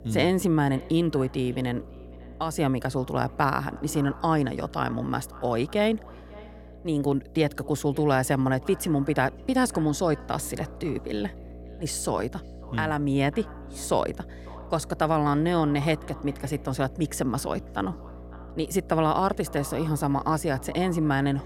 se ensimmäinen intuitiivinen asia, mikä sul tulee päähän, niin siinä on aina jotain mun mielestä oikein. Niin kun, Tiedätkö, kun sul tulee semmoinen, että vitsi mun pitää, pitäisikö mun soittaa sille tyypille, niin soita. Mm-hmm. Älä mieti, soita. Koska tavallaan ne on ne hetket, mitkä sitten on sillä, että miksen mä soittanut niin sitten tavallaan artisteissa on ihan sama asia, että se ensimmäinen